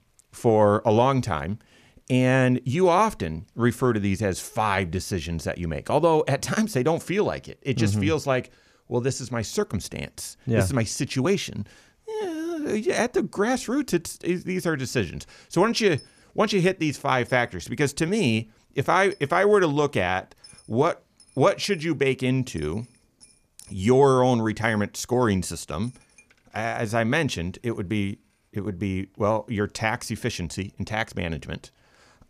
for a long time and you often refer to these as five decisions that you make, although at times they don't feel like it. it just mm-hmm. feels like, well, this is my circumstance. Yeah. this is my situation. Yeah, at the grassroots, it's, these are decisions. so why don't, you, why don't you hit these five factors? because to me, if i, if I were to look at what, what should you bake into your own retirement scoring system, as i mentioned, it would be, it would be well, your tax efficiency and tax management.